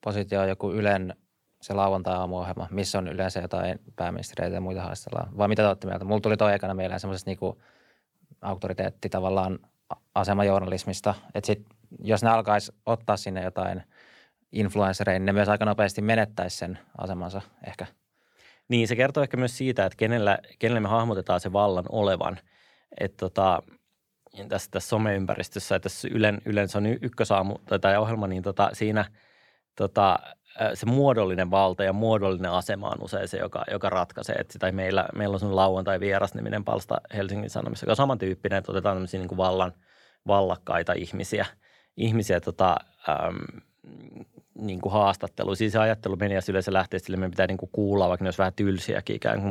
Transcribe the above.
positioa joku Ylen se lauantai ohjelma missä on yleensä jotain pääministeriä ja jota muita haastellaan? Vai mitä te olette mieltä? Mulla tuli tuo aikana mieleen semmoisesta niin auktoriteetti tavallaan asemajournalismista, että jos ne alkaisi ottaa sinne jotain – niin ne myös aika nopeasti menettäis sen asemansa ehkä. Niin, se kertoo ehkä myös siitä, että kenellä, kenellä me hahmotetaan se vallan olevan. Et tota, tässä, tässä, someympäristössä, että tässä ylen, ylen se on ykkösaamu tai, tai ohjelma, niin tota, siinä tota, se muodollinen valta ja muodollinen asema on usein se, joka, joka ratkaisee. meillä, meillä on lauan tai vieras niminen palsta Helsingin Sanomissa, joka on samantyyppinen, että otetaan niin kuin vallan vallakkaita ihmisiä, ihmisiä tota, ähm, niin kuin haastattelu. Siis se ajattelu meni ja yleensä lähtee me me pitää niinku kuulla, vaikka ne vähän tylsiäkin ikään kuin,